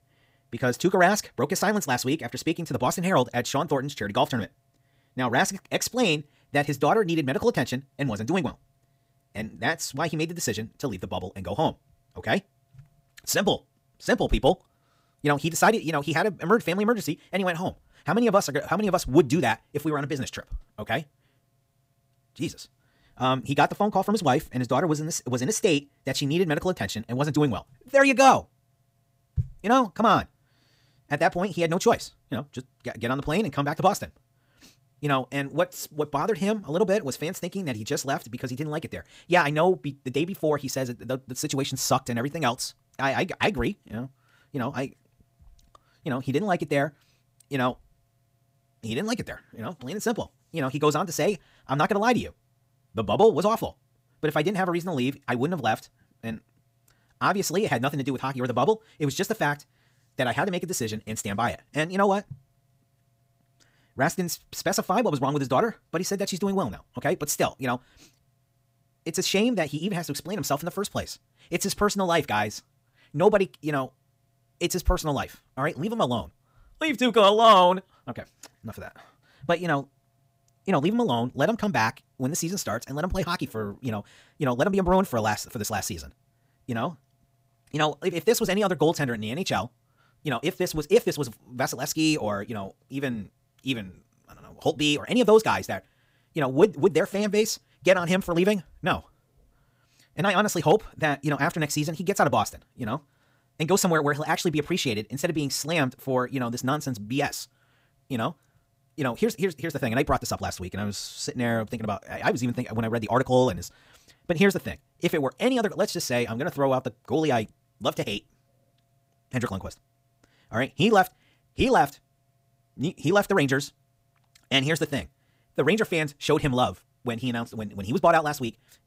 because tuka rask broke his silence last week after speaking to the boston herald at sean thornton's charity golf tournament now rask explained that his daughter needed medical attention and wasn't doing well and that's why he made the decision to leave the bubble and go home OK, simple, simple people. You know, he decided, you know, he had a family emergency and he went home. How many of us are how many of us would do that if we were on a business trip? OK. Jesus, um, he got the phone call from his wife and his daughter was in this was in a state that she needed medical attention and wasn't doing well. There you go. You know, come on. At that point, he had no choice. You know, just get get on the plane and come back to Boston. You know, and what's what bothered him a little bit was fans thinking that he just left because he didn't like it there. Yeah, I know. Be, the day before, he says the the situation sucked and everything else. I, I, I agree. You yeah. know, you know I. You know he didn't like it there. You know, he didn't like it there. You know, plain and simple. You know, he goes on to say, I'm not going to lie to you. The bubble was awful. But if I didn't have a reason to leave, I wouldn't have left. And obviously, it had nothing to do with hockey or the bubble. It was just the fact that I had to make a decision and stand by it. And you know what? Raskin's specify what was wrong with his daughter, but he said that she's doing well now. Okay? But still, you know. It's a shame that he even has to explain himself in the first place. It's his personal life, guys. Nobody, you know, it's his personal life. All right. Leave him alone. Leave Duca alone. Okay. Enough of that. But you know, you know, leave him alone. Let him come back. When the season starts, and let him play hockey for you know, you know, let him be a Bruin for a last for this last season, you know, you know, if if this was any other goaltender in the NHL, you know, if this was if this was Vasilevsky or you know even even I don't know Holtby or any of those guys that you know would would their fan base get on him for leaving? No. And I honestly hope that you know after next season he gets out of Boston, you know, and goes somewhere where he'll actually be appreciated instead of being slammed for you know this nonsense BS, you know, you know here's here's here's the thing, and I brought this up last week, and I was sitting there thinking about I, I was even think when I read the article and is, but here's the thing, if it were any other, let's just say I'm gonna throw out the goalie I love to hate. Hendrick Lundquist. All right. He left. He left. He left the Rangers. And here's the thing the Ranger fans showed him love when he announced, when when he was bought out last week.